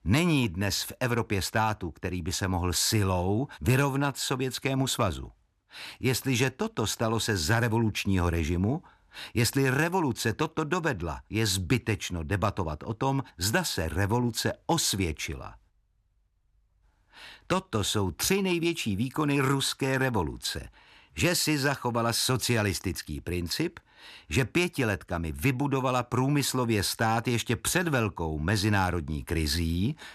Není dnes v Evropě státu, který by se mohl silou vyrovnat sovětskému svazu. Jestliže toto stalo se za revolučního režimu, jestli revoluce toto dovedla, je zbytečno debatovat o tom, zda se revoluce osvědčila. Toto jsou tři největší výkony ruské revoluce. Že si zachovala socialistický princip, že pětiletkami vybudovala průmyslově stát ještě před velkou mezinárodní krizí